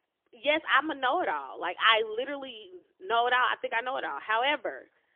yes, I'm a know it all. Like I literally know it all. I think I know it all. However,